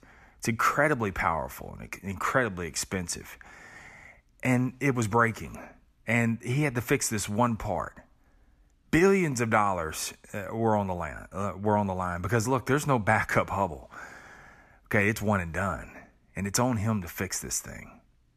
It's incredibly powerful and incredibly expensive, and it was breaking. And he had to fix this one part. Billions of dollars were on the line, were on the line. Because look, there's no backup Hubble. Okay, it's one and done, and it's on him to fix this thing.